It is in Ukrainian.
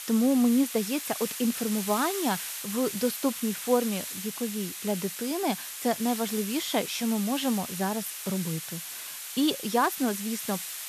Тому мені здається, от інформування в доступній формі віковій для дитини це найважливіше, що ми можемо зараз робити. І ясно, звісно.